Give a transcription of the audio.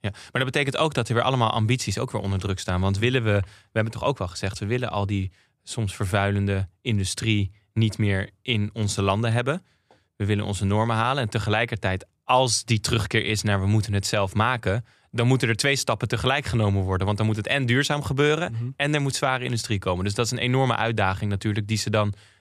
ja, Maar dat betekent ook dat er weer allemaal ambities ook weer onder druk staan. Want willen we? We hebben het toch ook wel gezegd, we willen al die soms vervuilende industrie. Niet meer in onze landen hebben. We willen onze normen halen. En tegelijkertijd, als die terugkeer is naar we moeten het zelf maken. dan moeten er twee stappen tegelijk genomen worden. Want dan moet het en duurzaam gebeuren. Mm-hmm. en er moet zware industrie komen. Dus dat is een enorme uitdaging natuurlijk. die ze dan